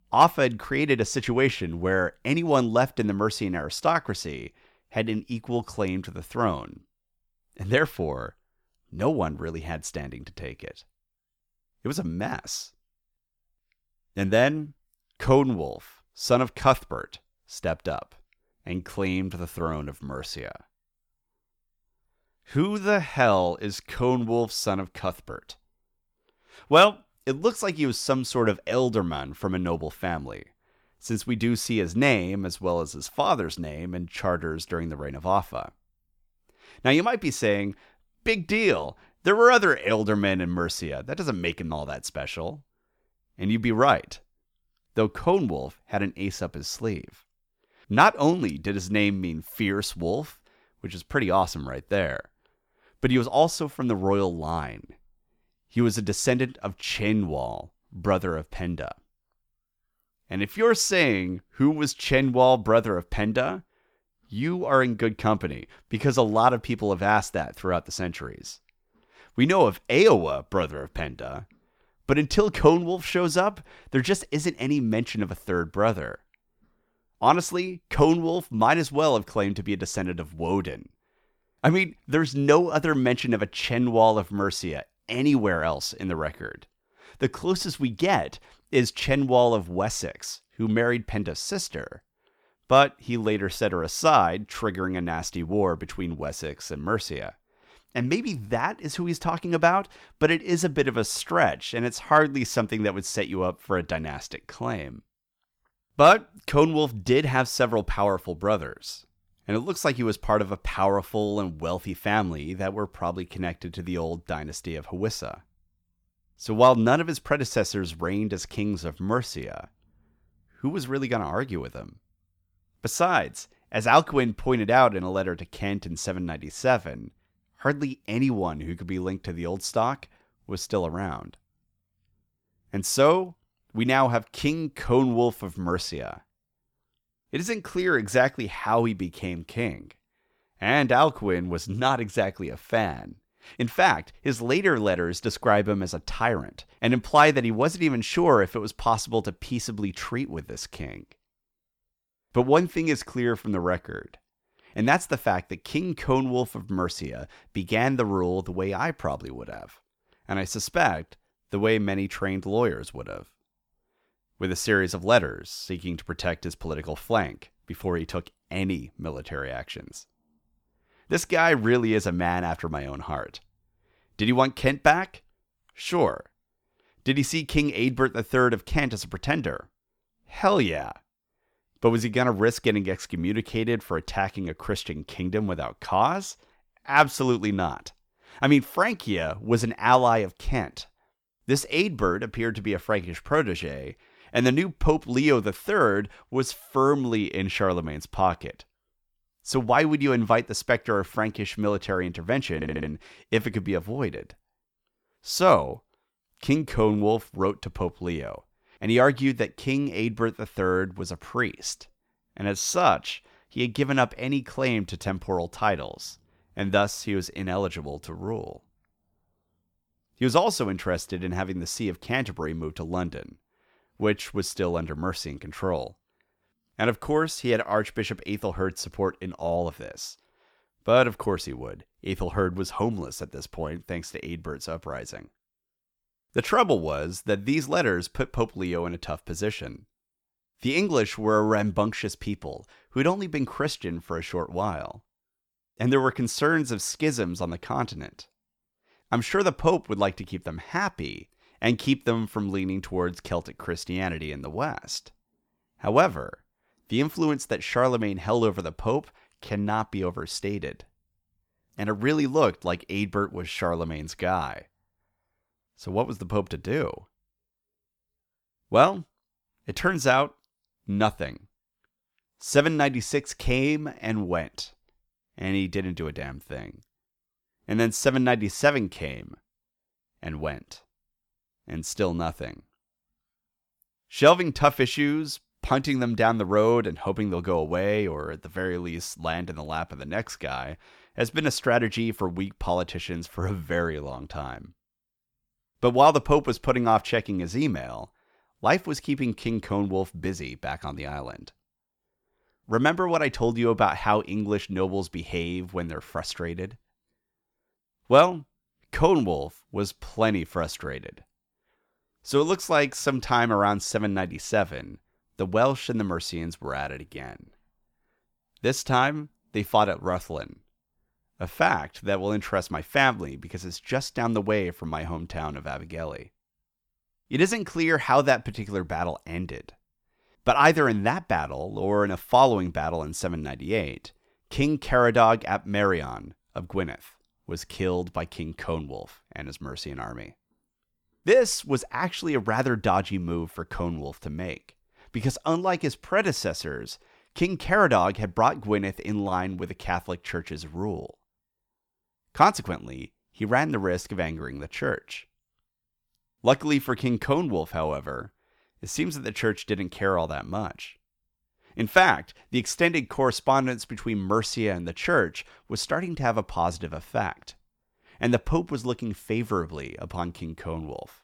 Offa had created a situation where anyone left in the Mercian aristocracy had an equal claim to the throne, and therefore, no one really had standing to take it. It was a mess. And then, Conewolf, son of Cuthbert, stepped up and claimed the throne of Mercia. Who the hell is Conewolf, son of Cuthbert? Well, it looks like he was some sort of elderman from a noble family, since we do see his name as well as his father's name in charters during the reign of Offa. Now, you might be saying, big deal, there were other eldermen in Mercia, that doesn't make him all that special. And you'd be right, though Conewolf had an ace up his sleeve. Not only did his name mean fierce wolf, which is pretty awesome right there, but he was also from the royal line. He was a descendant of Chenwal, brother of Penda. And if you're saying, who was Chenwal, brother of Penda? You are in good company, because a lot of people have asked that throughout the centuries. We know of Aowa, brother of Penda, but until Conewolf shows up, there just isn't any mention of a third brother. Honestly, Conewolf might as well have claimed to be a descendant of Woden. I mean, there's no other mention of a Chenwall of Mercia anywhere else in the record. The closest we get is Chenwall of Wessex, who married Penda's sister, but he later set her aside, triggering a nasty war between Wessex and Mercia. And maybe that is who he's talking about, but it is a bit of a stretch and it's hardly something that would set you up for a dynastic claim. But Conewolf did have several powerful brothers. And it looks like he was part of a powerful and wealthy family that were probably connected to the old dynasty of Hawissa. So while none of his predecessors reigned as kings of Mercia, who was really going to argue with him? Besides, as Alcuin pointed out in a letter to Kent in 797, hardly anyone who could be linked to the old stock was still around. And so, we now have King Conewolf of Mercia. It isn't clear exactly how he became king. And Alcuin was not exactly a fan. In fact, his later letters describe him as a tyrant and imply that he wasn't even sure if it was possible to peaceably treat with this king. But one thing is clear from the record, and that's the fact that King Conewolf of Mercia began the rule the way I probably would have, and I suspect the way many trained lawyers would have. With a series of letters seeking to protect his political flank before he took any military actions, this guy really is a man after my own heart. Did he want Kent back? Sure. Did he see King Aidbert III of Kent as a pretender? Hell yeah. But was he going to risk getting excommunicated for attacking a Christian kingdom without cause? Absolutely not. I mean, Francia was an ally of Kent. This Aidbert appeared to be a Frankish protege. And the new Pope Leo III was firmly in Charlemagne's pocket. So, why would you invite the specter of Frankish military intervention if it could be avoided? So, King Conewolf wrote to Pope Leo, and he argued that King Eadbert III was a priest, and as such, he had given up any claim to temporal titles, and thus he was ineligible to rule. He was also interested in having the See of Canterbury moved to London which was still under mercy and control. And of course he had Archbishop Aethelherd's support in all of this. But of course he would. Aethelherd was homeless at this point thanks to Aidbert's uprising. The trouble was that these letters put Pope Leo in a tough position. The English were a rambunctious people who had only been Christian for a short while. And there were concerns of schisms on the continent. I'm sure the Pope would like to keep them happy and keep them from leaning towards celtic christianity in the west however the influence that charlemagne held over the pope cannot be overstated and it really looked like aidbert was charlemagne's guy so what was the pope to do well it turns out nothing 796 came and went and he didn't do a damn thing and then 797 came and went and still nothing. Shelving tough issues, punting them down the road and hoping they'll go away, or at the very least land in the lap of the next guy, has been a strategy for weak politicians for a very long time. But while the Pope was putting off checking his email, life was keeping King Conewolf busy back on the island. Remember what I told you about how English nobles behave when they're frustrated? Well, Conewolf was plenty frustrated. So it looks like sometime around 797, the Welsh and the Mercians were at it again. This time, they fought at Ruthlin, a fact that will interest my family because it's just down the way from my hometown of Abigaili. It isn't clear how that particular battle ended, but either in that battle or in a following battle in 798, King Caradog ap Merion of Gwynedd was killed by King Conewolf and his Mercian army. This was actually a rather dodgy move for Conewolf to make, because unlike his predecessors, King Caradog had brought Gwyneth in line with the Catholic Church's rule. Consequently, he ran the risk of angering the Church. Luckily for King Conewolf, however, it seems that the Church didn't care all that much. In fact, the extended correspondence between Mercia and the Church was starting to have a positive effect and the Pope was looking favorably upon King conwulf